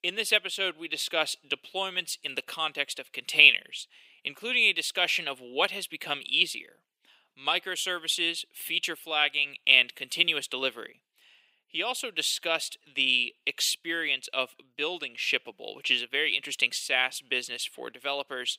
In this episode we discuss deployments in the context of containers, including a discussion of what has become easier: microservices, feature flagging, and continuous delivery. He also discussed the experience of building Shippable, which is a very interesting SaaS business for developers